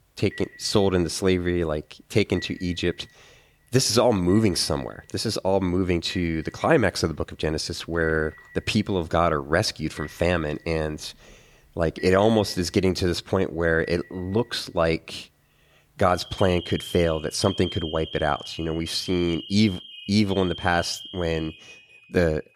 taken sold into slavery like taken to egypt this is all moving somewhere this is all moving to the climax of the book of genesis where the people of god are rescued from famine and like it almost is getting to this point where it looks like god's plan could fail that something could wipe it out you know we've seen ev- evil in the past when the